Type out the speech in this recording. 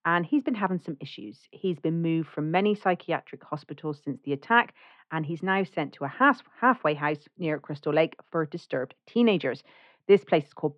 And he's been having some issues. He's been moved from many psychiatric hospitals since the attack, and he's now sent to a half- halfway house near Crystal Lake for disturbed teenagers this place is called